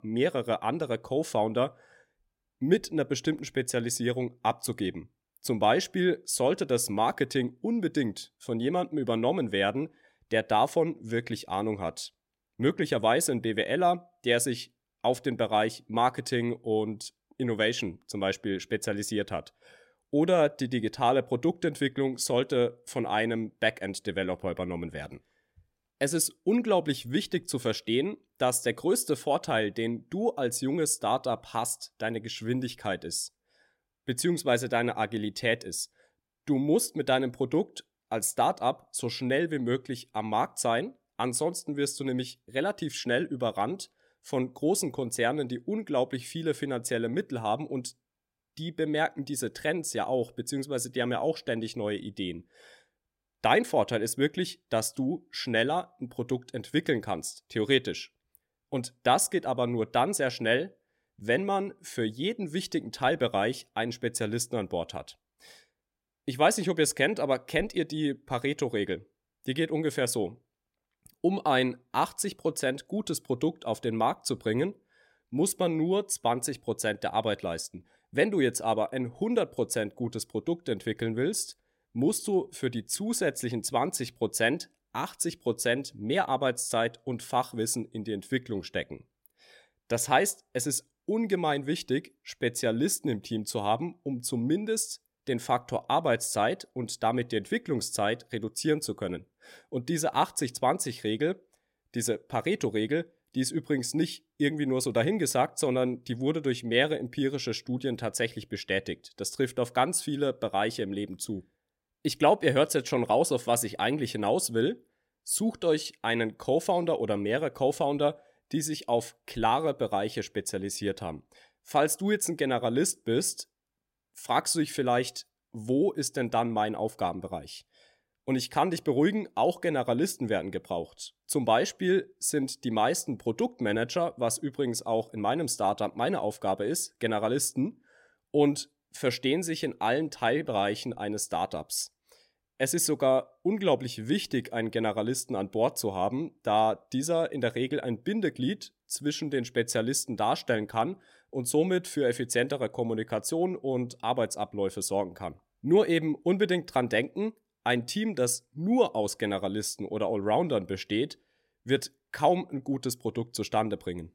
mehrere andere Co-Founder mit einer bestimmten Spezialisierung abzugeben. Zum Beispiel sollte das Marketing unbedingt von jemandem übernommen werden, der davon wirklich Ahnung hat. Möglicherweise ein BWLer, der sich auf den Bereich Marketing und Innovation zum Beispiel spezialisiert hat. Oder die digitale Produktentwicklung sollte von einem Backend-Developer übernommen werden. Es ist unglaublich wichtig zu verstehen, dass der größte Vorteil, den du als junges Startup hast, deine Geschwindigkeit ist beziehungsweise deine Agilität ist. Du musst mit deinem Produkt als Startup so schnell wie möglich am Markt sein, ansonsten wirst du nämlich relativ schnell überrannt von großen Konzernen, die unglaublich viele finanzielle Mittel haben und die bemerken diese Trends ja auch, beziehungsweise die haben ja auch ständig neue Ideen. Dein Vorteil ist wirklich, dass du schneller ein Produkt entwickeln kannst, theoretisch. Und das geht aber nur dann sehr schnell, wenn man für jeden wichtigen Teilbereich einen Spezialisten an Bord hat. Ich weiß nicht, ob ihr es kennt, aber kennt ihr die Pareto-Regel? Die geht ungefähr so. Um ein 80% gutes Produkt auf den Markt zu bringen, muss man nur 20% der Arbeit leisten. Wenn du jetzt aber ein 100% gutes Produkt entwickeln willst, musst du für die zusätzlichen 20% 80% mehr Arbeitszeit und Fachwissen in die Entwicklung stecken. Das heißt, es ist ungemein wichtig, Spezialisten im Team zu haben, um zumindest den Faktor Arbeitszeit und damit die Entwicklungszeit reduzieren zu können. Und diese 80-20-Regel, diese Pareto-Regel, die ist übrigens nicht irgendwie nur so dahingesagt, sondern die wurde durch mehrere empirische Studien tatsächlich bestätigt. Das trifft auf ganz viele Bereiche im Leben zu. Ich glaube, ihr hört jetzt schon raus, auf was ich eigentlich hinaus will. Sucht euch einen Co-Founder oder mehrere Co-Founder, die sich auf klare Bereiche spezialisiert haben. Falls du jetzt ein Generalist bist, fragst du dich vielleicht, wo ist denn dann mein Aufgabenbereich? Und ich kann dich beruhigen, auch Generalisten werden gebraucht. Zum Beispiel sind die meisten Produktmanager, was übrigens auch in meinem Startup meine Aufgabe ist, Generalisten und verstehen sich in allen Teilbereichen eines Startups. Es ist sogar unglaublich wichtig, einen Generalisten an Bord zu haben, da dieser in der Regel ein Bindeglied zwischen den Spezialisten darstellen kann und somit für effizientere Kommunikation und Arbeitsabläufe sorgen kann. Nur eben unbedingt daran denken, ein Team, das nur aus Generalisten oder Allroundern besteht, wird kaum ein gutes Produkt zustande bringen.